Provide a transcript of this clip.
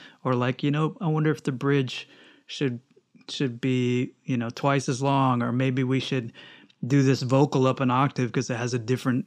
or like you know i wonder if the bridge should should be you know twice as long or maybe we should do this vocal up an octave because it has a different